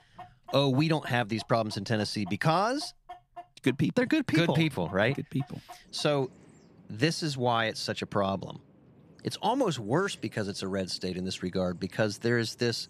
"Oh, we don't have these problems in Tennessee because good people. They're good people. Good people, right? Good people. So this is why it's such a problem. It's almost worse because it's a red state in this regard, because there is this